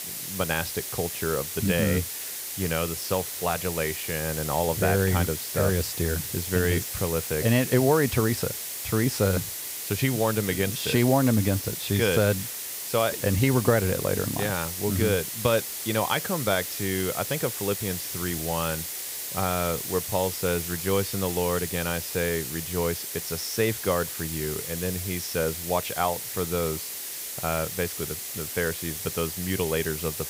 monastic culture of the mm-hmm. day, you know, the self-flagellation and all of very, that kind of stuff. Very is very and prolific, and it, it worried Teresa. Teresa, so she warned him against it. She warned him against it. She good. said, "So," I, and he regretted it later in life. Yeah, well, mm-hmm. good. But you know, I come back to I think of Philippians three one uh where paul says rejoice in the lord again i say rejoice it's a safeguard for you and then he says watch out for those uh basically the, the pharisees but those mutilators of the